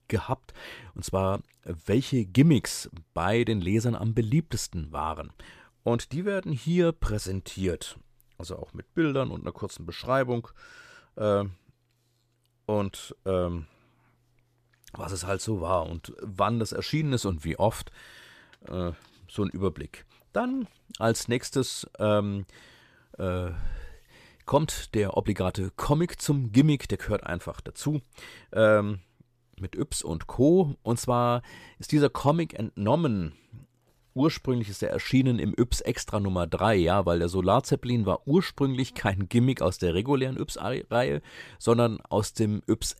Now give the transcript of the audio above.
gehabt, und zwar welche Gimmicks bei den Lesern am beliebtesten waren. Und die werden hier präsentiert, also auch mit Bildern und einer kurzen Beschreibung. Ähm und. Ähm was es halt so war und wann das erschienen ist und wie oft. Äh, so ein Überblick. Dann als nächstes ähm, äh, kommt der obligate Comic zum Gimmick, der gehört einfach dazu ähm, mit Yps und Co. Und zwar ist dieser Comic entnommen. Ursprünglich ist er erschienen im Yps Extra Nummer 3, ja, weil der Solarzeppelin war ursprünglich kein Gimmick aus der regulären Yps Reihe, sondern aus dem Yps